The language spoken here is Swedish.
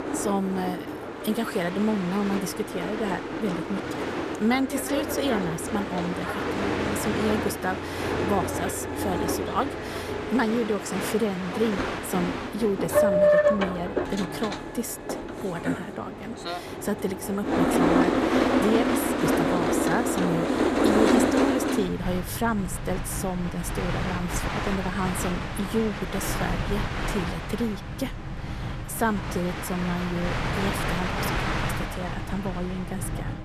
som engagerade många och man diskuterade det här väldigt mycket. Men till slut så enades man om den 6 juni, som är Gustav Vasas födelsedag. Man gjorde också en förändring som gjorde samhället mer demokratiskt på den här dagen. Så att det liksom uppmärksammar dels Gustav Vasa som ju i historisk tid har ju framställt som den stora landsfadern. Det var han som gjorde Sverige till ett rike. Samtidigt som man ju i efterhand också kan konstatera att han var ju en ganska